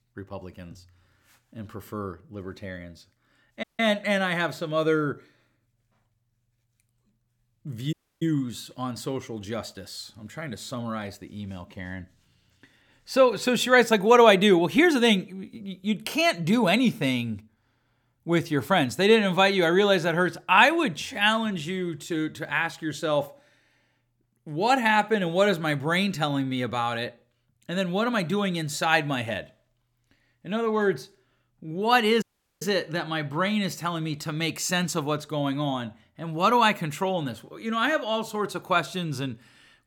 Republicans and prefer libertarians. And, and I have some other views on social justice. I'm trying to summarize the email, Karen. So so she writes like what do I do? Well here's the thing, you can't do anything with your friends. They didn't invite you. I realize that hurts. I would challenge you to to ask yourself what happened and what is my brain telling me about it? And then what am I doing inside my head? In other words, what is it that my brain is telling me to make sense of what's going on and what do I control in this? You know, I have all sorts of questions and